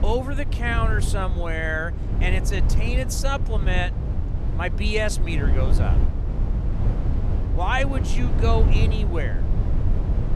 over the counter somewhere and it's a tainted supplement, my BS meter goes up. Why would you go anywhere?